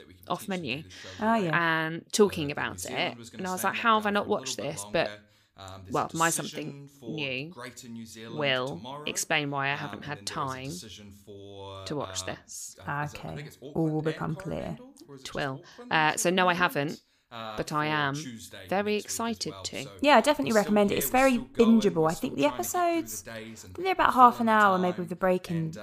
off menu. Oh yeah, and talking about it, and I was like, "How have I not watched this?" But well, my something new will explain why I haven't had time to watch this okay all will become clear Twill. uh so no i haven't but i am very excited to yeah i definitely recommend it it's very bingeable i think the episodes I think they're about half an hour maybe with a break in